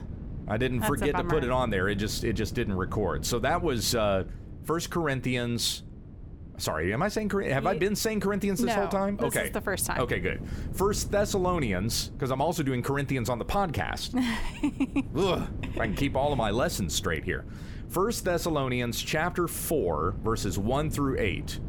That's forget to put it on there. It just it just didn't record. So that was. uh First Corinthians. Sorry, am I saying? Have I been saying Corinthians this no, whole time? Okay, this is the first time. Okay, good. First Thessalonians, because I'm also doing Corinthians on the podcast. Ugh, if I can keep all of my lessons straight here. First Thessalonians, chapter four, verses one through eight.